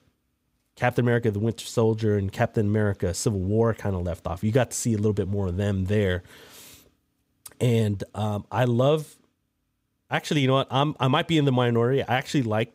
Captain America the Winter Soldier and Captain America Civil War kind of left off. You got to see a little bit more of them there. And um, I love, actually, you know what? I'm, I might be in the minority. I actually like